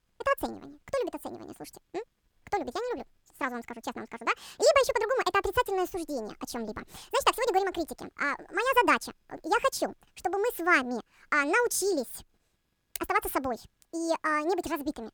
это оценивание кто любит оценивание слушайте М? кто любит я не люблю Сразу вам скажу, честно вам скажу, да. Либо еще по-другому, это отрицательное суждение о чем-либо. Значит, так, сегодня говорим о критике. А, моя задача, я хочу, чтобы мы с вами а, научились оставаться собой и а, не быть разбитыми,